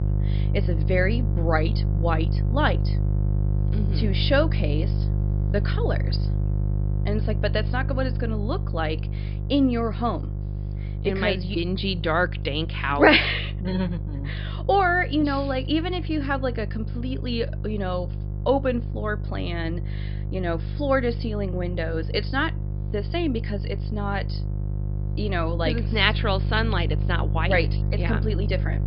it's a very bright white light mm-hmm. to showcase the colors. And it's like, but that's not what it's going to look like in your home. Because in my dingy you- dark dank house right. or you know like even if you have like a completely you know open floor plan you know floor to ceiling windows it's not the same because it's not you know like it's natural sunlight it's not white right. it's yeah. completely different